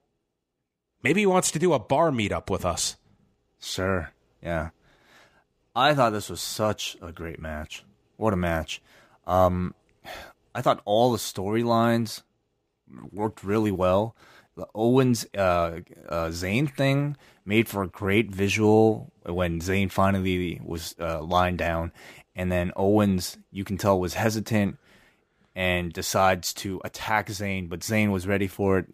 maybe he wants to do a bar meetup with us sir. yeah i thought this was such a great match what a match um i thought all the storylines worked really well the owens uh, uh zane thing made for a great visual when zane finally was uh lying down and then owens you can tell was hesitant and decides to attack Zane, but Zayn was ready for it,